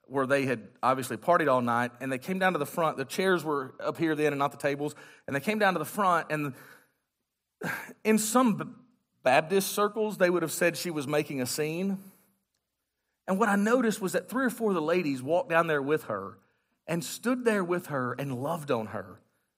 where they had obviously partied all night. And they came down to the front, the chairs were up here then and not the tables. And they came down to the front, and in some Baptist circles, they would have said she was making a scene. And what I noticed was that three or four of the ladies walked down there with her and stood there with her and loved on her.